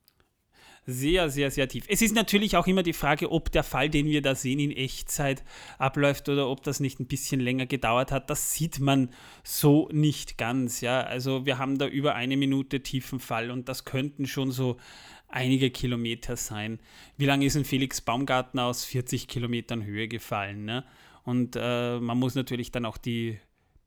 sehr, sehr, sehr tief. Es ist natürlich auch immer die Frage, ob der Fall, den wir da sehen, in Echtzeit abläuft oder ob das nicht ein bisschen länger gedauert hat. Das sieht man so nicht ganz. Ja. Also wir haben da über eine Minute tiefen Fall und das könnten schon so einige Kilometer sein. Wie lange ist ein Felix Baumgarten aus 40 Kilometern Höhe gefallen? Ne? Und äh, man muss natürlich dann auch die